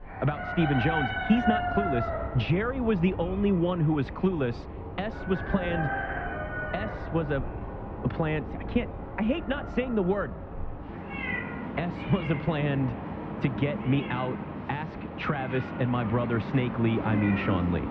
about Steven Jones, he's not clueless. Jerry was the only one who was clueless. S was planned. S was a, a plan. See, I can't. I hate not saying the word. S was a plan to get me out. Ask Travis and my brother, Snake Lee. I mean, Sean Lee.